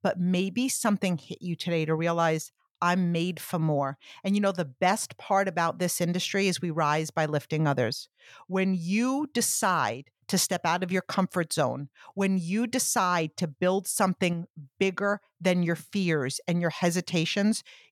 but maybe something hit you today to realize I'm made for more. And you know, the best part about this industry is we rise by lifting others. When you decide to step out of your comfort zone, when you decide to build something bigger than your fears and your hesitations,